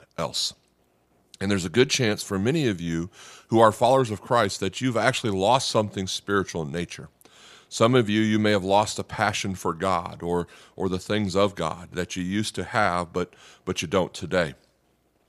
else and there's a good chance for many of you who are followers of christ that you've actually lost something spiritual in nature some of you you may have lost a passion for god or or the things of god that you used to have but but you don't today